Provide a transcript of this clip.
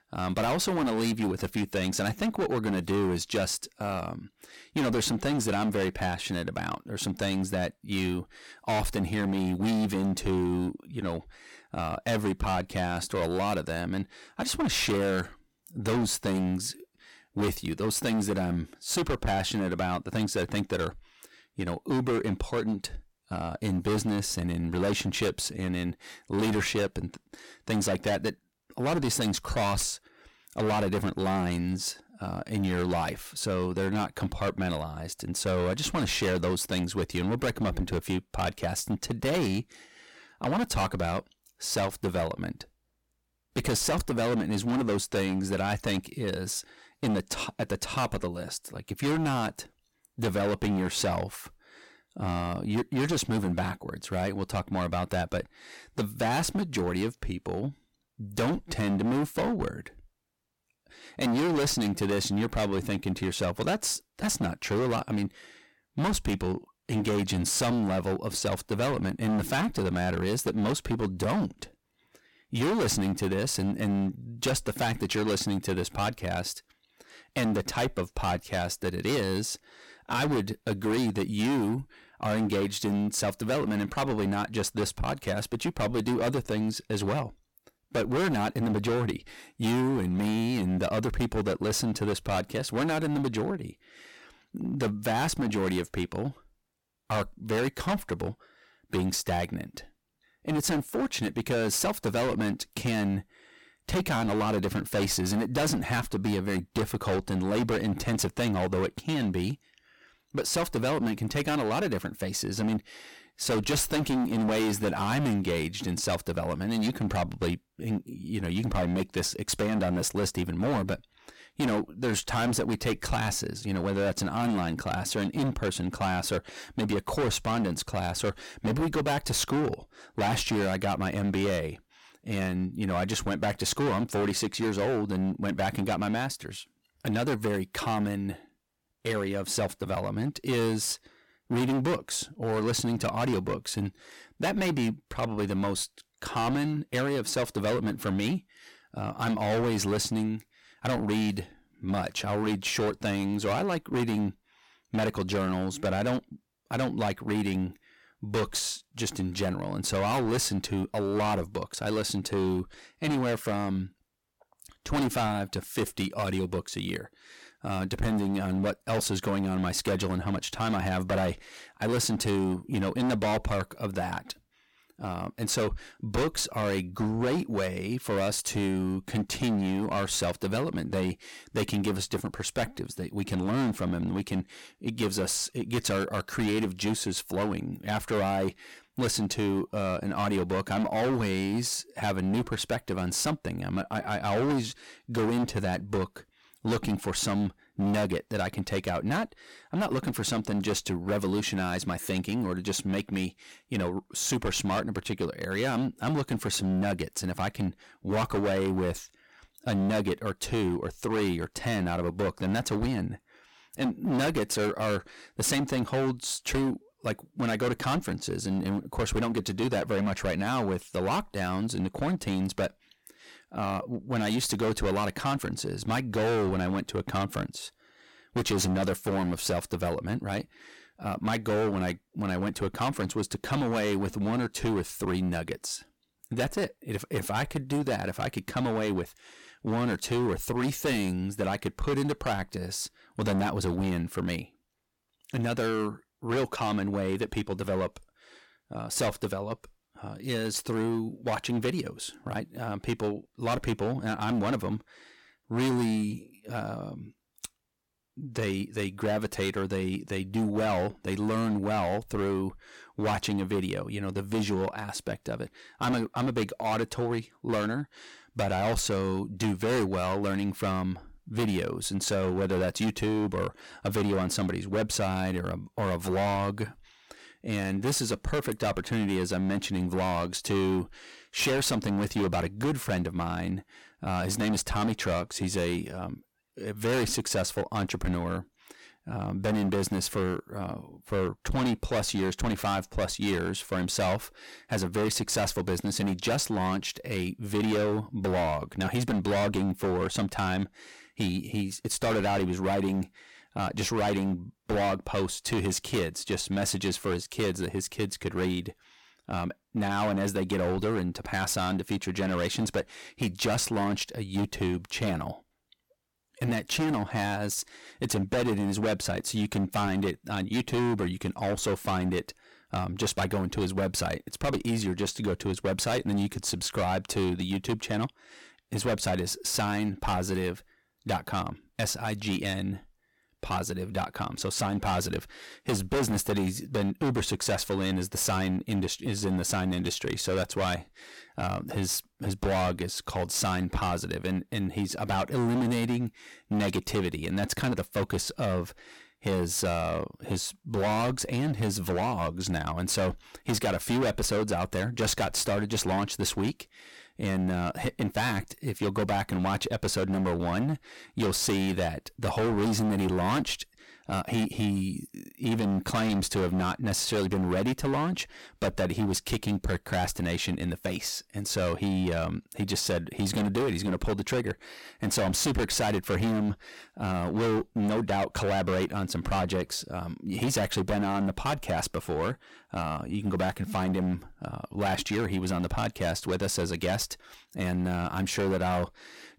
um, but i also want to leave you with a few things and i think what we're going to do is just um, you know there's some things that i'm very passionate about there's some things that you often hear me weave into you know uh, every podcast or a lot of them and i just want to share those things with you those things that i'm super passionate about the things that i think that are you know, uber important uh, in business and in relationships and in leadership and th- things like that. That a lot of these things cross a lot of different lines uh, in your life, so they're not compartmentalized. And so, I just want to share those things with you, and we'll break them up into a few podcasts. And today, I want to talk about self development because self development is one of those things that I think is in the to- at the top of the list. Like if you're not developing yourself uh, you're, you're just moving backwards right We'll talk more about that but the vast majority of people don't tend to move forward and you're listening to this and you're probably thinking to yourself well that's that's not true a lot. I mean most people engage in some level of self-development and the fact of the matter is that most people don't. you're listening to this and and just the fact that you're listening to this podcast and the type of podcast that it is, I would agree that you are engaged in self development and probably not just this podcast, but you probably do other things as well. But we're not in the majority. You and me and the other people that listen to this podcast, we're not in the majority. The vast majority of people are very comfortable being stagnant. And it's unfortunate because self development can take on a lot of different faces and it doesn't have to be a very difficult and labor intensive thing, although it can be but self-development can take on a lot of different faces. I mean, so just thinking in ways that I'm engaged in self-development and you can probably you know, you can probably make this expand on this list even more, but you know, there's times that we take classes, you know, whether that's an online class or an in-person class or maybe a correspondence class or maybe we go back to school. Last year I got my MBA and you know, I just went back to school. I'm 46 years old and went back and got my masters. Another very common area of self-development is reading books or listening to audiobooks and that may be probably the most common area of self-development for me uh, i'm always listening i don't read much i'll read short things or i like reading medical journals but i don't i don't like reading books just in general and so i'll listen to a lot of books i listen to anywhere from 25 to 50 audiobooks a year uh, depending on what else is going on in my schedule and how much time I have, but i, I listen to, you know, in the ballpark of that. Uh, and so books are a great way for us to continue our self-development. they They can give us different perspectives that we can learn from them. we can it gives us, it gets our, our creative juices flowing. After I listen to uh, an audiobook, I'm always have a new perspective on something. I'm, I, I always go into that book looking for some nugget that I can take out not I'm not looking for something just to revolutionize my thinking or to just make me you know super smart in a particular area I'm, I'm looking for some nuggets and if I can walk away with a nugget or two or three or ten out of a book then that's a win and nuggets are, are the same thing holds true like when I go to conferences and, and of course we don't get to do that very much right now with the lockdowns and the quarantines but uh, when I used to go to a lot of conferences, my goal when I went to a conference, which is another form of self-development, right? Uh, my goal when I when I went to a conference was to come away with one or two or three nuggets. That's it. If, if I could do that, if I could come away with one or two or three things that I could put into practice, well then that was a win for me. Another real common way that people develop uh, self-develop, uh, is through watching videos right uh, people a lot of people and i'm one of them really um, they, they gravitate or they, they do well they learn well through watching a video you know the visual aspect of it I'm a, I'm a big auditory learner but i also do very well learning from videos and so whether that's youtube or a video on somebody's website or a, or a vlog and this is a perfect opportunity, as I'm mentioning vlogs, to share something with you about a good friend of mine. Uh, his name is Tommy Trucks. He's a, um, a very successful entrepreneur. Uh, been in business for uh, for 20 plus years, 25 plus years for himself. Has a very successful business, and he just launched a video blog. Now he's been blogging for some time. He he's, It started out. He was writing. Uh, just writing blog posts to his kids, just messages for his kids that his kids could read um, now and as they get older and to pass on to future generations. But he just launched a YouTube channel. And that channel has, it's embedded in his website. So you can find it on YouTube or you can also find it um, just by going to his website. It's probably easier just to go to his website and then you could subscribe to the YouTube channel. His website is signpositive.com, S I G N positive.com so sign positive his business that he's been uber successful in is the sign industry is in the sign industry so that's why uh, his his blog is called sign positive and, and he's about eliminating negativity and that's kind of the focus of his uh, his blogs and his vlogs now and so he's got a few episodes out there just got started just launched this week and uh, in fact, if you'll go back and watch episode number one, you'll see that the whole reason that he launched. Uh, he, he even claims to have not necessarily been ready to launch, but that he was kicking procrastination in the face. And so he um, he just said, he's going to do it. He's going to pull the trigger. And so I'm super excited for him. Uh, we'll no doubt collaborate on some projects. Um, he's actually been on the podcast before. Uh, you can go back and find him uh, last year. He was on the podcast with us as a guest. And uh, I'm sure that I'll